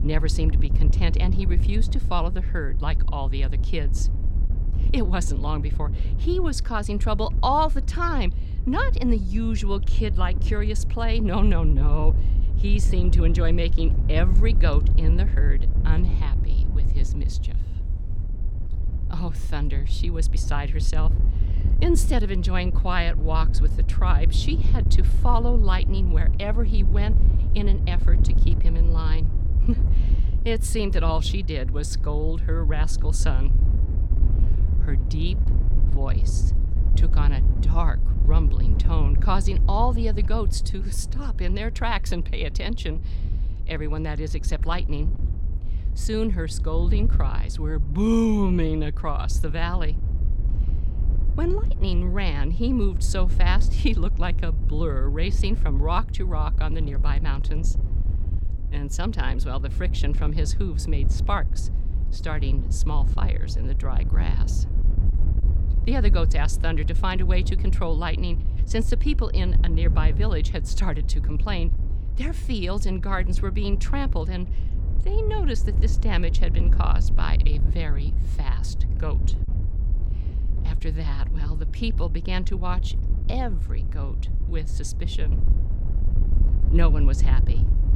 never seemed to be content, and he refused to follow the herd like all the other kids. It wasn't long before. He was causing trouble all the time, not in the usual kid like, curious play. No, no, no. He seemed to enjoy making every goat in the herd unhappy with his mischief. Oh, thunder! She was beside herself. Instead of enjoying quiet walks with the tribe, she had to follow Lightning wherever he went in an effort to keep him in line. it seemed that all she did was scold her rascal son her deep voice took on a dark rumbling tone causing all the other goats to stop in their tracks and pay attention everyone that is except lightning. soon her scolding cries were booming across the valley when lightning ran he moved so fast he looked like a blur racing from rock to rock on the nearby mountains and sometimes while well, the friction from his hooves made sparks. Starting small fires in the dry grass. The other goats asked Thunder to find a way to control lightning, since the people in a nearby village had started to complain. Their fields and gardens were being trampled, and they noticed that this damage had been caused by a very fast goat. After that, well, the people began to watch every goat with suspicion. No one was happy,